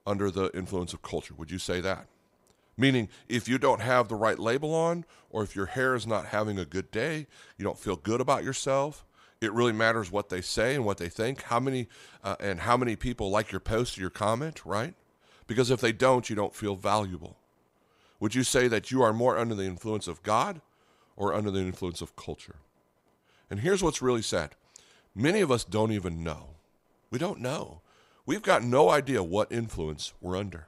under the influence of culture would you say that meaning if you don't have the right label on or if your hair is not having a good day, you don't feel good about yourself. It really matters what they say and what they think. How many uh, and how many people like your post or your comment, right? Because if they don't, you don't feel valuable. Would you say that you are more under the influence of God or under the influence of culture? And here's what's really sad. Many of us don't even know. We don't know. We've got no idea what influence we're under.